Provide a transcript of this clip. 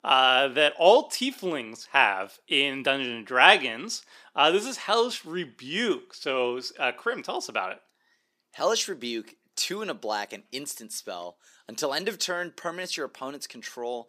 that all Tieflings have in Dungeons and Dragons. Uh, this is Hellish Rebuke. So, Krim, uh, tell us about it. Hellish Rebuke: Two in a black, an instant spell. Until end of turn, permanence. Your opponent's control